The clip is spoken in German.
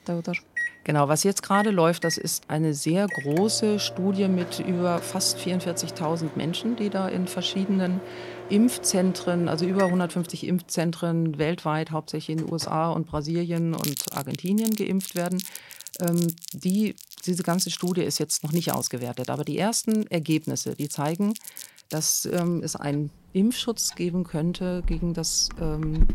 Oder? Genau, was jetzt gerade läuft, das ist eine sehr große Studie mit über fast 44.000 Menschen, die da in verschiedenen Impfzentren, also über 150 Impfzentren weltweit, hauptsächlich in den USA und Brasilien und Argentinien geimpft werden. Die, diese ganze Studie ist jetzt noch nicht ausgewertet. Aber die ersten Ergebnisse, die zeigen, dass es einen Impfschutz geben könnte gegen das,